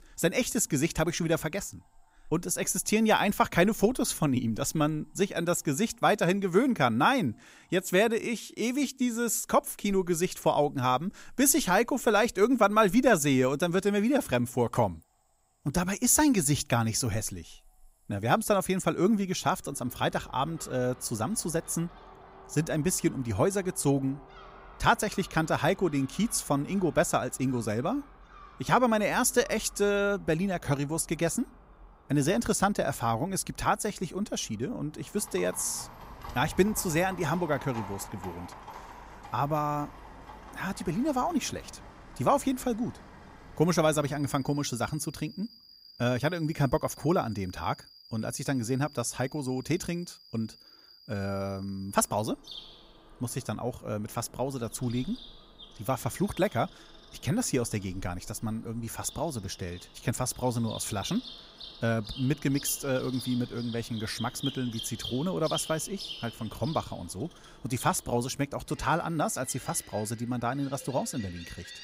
Sein echtes Gesicht habe ich schon wieder vergessen. Und es existieren ja einfach keine Fotos von ihm, dass man sich an das Gesicht weiterhin gewöhnen kann. Nein, jetzt werde ich ewig dieses Kopfkino-Gesicht vor Augen haben, bis ich Heiko vielleicht irgendwann mal wiedersehe und dann wird er mir wieder fremd vorkommen. Und dabei ist sein Gesicht gar nicht so hässlich. Na, wir haben es dann auf jeden Fall irgendwie geschafft, uns am Freitagabend äh, zusammenzusetzen, sind ein bisschen um die Häuser gezogen. Tatsächlich kannte Heiko den Kiez von Ingo besser als Ingo selber. Ich habe meine erste echte Berliner Currywurst gegessen. Eine sehr interessante Erfahrung. Es gibt tatsächlich Unterschiede und ich wüsste jetzt, ja, ich bin zu sehr an die Hamburger Currywurst gewohnt. Aber ja, die Berliner war auch nicht schlecht. Die war auf jeden Fall gut. Komischerweise habe ich angefangen, komische Sachen zu trinken. Äh, ich hatte irgendwie keinen Bock auf Cola an dem Tag. Und als ich dann gesehen habe, dass Heiko so Tee trinkt und äh, Fassbrause, musste ich dann auch äh, mit Fassbrause dazulegen. Die war verflucht lecker. Ich kenne das hier aus der Gegend gar nicht, dass man irgendwie Fassbrause bestellt. Ich kenne Fassbrause nur aus Flaschen mitgemixt äh, irgendwie mit irgendwelchen Geschmacksmitteln wie Zitrone oder was weiß ich, halt von Krombacher und so. Und die Fassbrause schmeckt auch total anders als die Fassbrause, die man da in den Restaurants in Berlin kriegt.